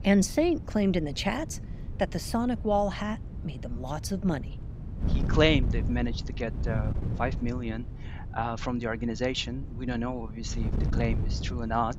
And Saint claimed in the chats that the Sonic Wall hat made them lots of money. He claimed they've managed to get uh, 5 million uh, from the organization. We don't know, obviously, if the claim is true or not.